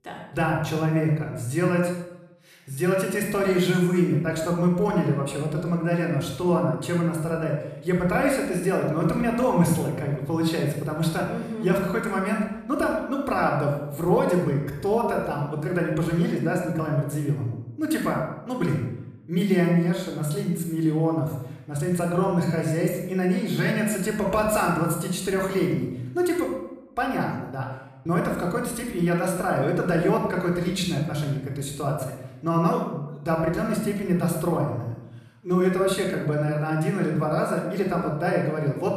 Да, человека, сделать... Сделать эти истории живыми, так, чтобы мы поняли вообще, вот эта Магдалена, что она, чем она страдает Я пытаюсь это сделать, но это у меня домыслы, как бы, получается Потому что mm-hmm. я в какой-то момент, ну, там, ну, правда, вроде бы кто-то там Вот когда они поженились, да, с Николаем Радзивиллом Ну, типа, ну, блин, миллионерша, наследница миллионов, наследница огромных хозяйств И на ней женится, типа, пацан 24-летний Ну, типа, понятно, да но это в какой-то степени я достраиваю. Это дает какое-то личное отношение к этой ситуации, но оно до определенной степени достроенное. Ну, это вообще, как бы, наверное, один или два раза, или там, вот да, я говорил: вот